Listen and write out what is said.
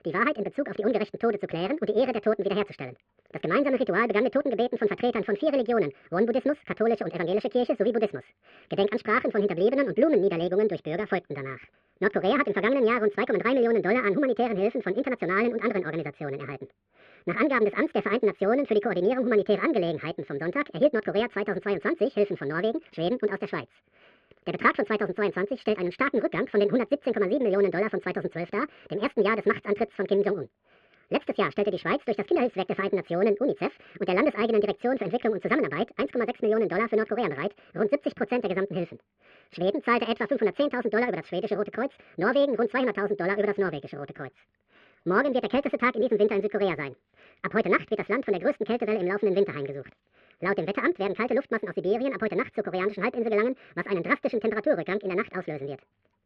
die Wahrheit in Bezug auf die ungerechten Tode zu klären und die Ehre der Toten wiederherzustellen. Das gemeinsame Ritual begann mit Totengebeten von Vertretern von vier Religionen: Won-Buddhismus, katholische und evangelische Kirche sowie Buddhismus. Gedenkansprachen von Hinterbliebenen und Blumenniederlegungen durch Bürger folgten danach. Nordkorea hat im vergangenen Jahr rund 2,3 Millionen Dollar an humanitären Hilfen von internationalen und anderen Organisationen erhalten. Nach Angaben des Amts der Vereinten Nationen für die Koordinierung humanitärer Angelegenheiten vom Sonntag erhielt Nordkorea 2022 Hilfen von Norwegen, Schweden und aus der Schweiz. Der Betrag von 2022 stellt einen starken Rückgang von den 117,7 Millionen Dollar von 2012 dar, dem ersten Jahr des Machtsantritts von Kim Jong Un. Letztes Jahr stellte die Schweiz durch das Kinderhilfswerk der Vereinten Nationen UNICEF und der landeseigenen Direktion für Entwicklung und Zusammenarbeit 1,6 Millionen Dollar für Nordkorea bereit, rund 70 Prozent der gesamten Hilfen. Schweden zahlte etwa 510.000 Dollar über das schwedische Rote Kreuz, Norwegen rund 200.000 Dollar über das norwegische Rote Kreuz. Morgen wird der kälteste Tag in diesem Winter in Südkorea sein. Ab heute Nacht wird das Land von der größten Kältewelle im laufenden Winter heimgesucht. Laut dem Wetteramt werden kalte Luftmassen aus Sibirien ab heute Nacht zur koreanischen Halbinsel gelangen, was einen drastischen Temperaturrückgang in der Nacht auslösen wird.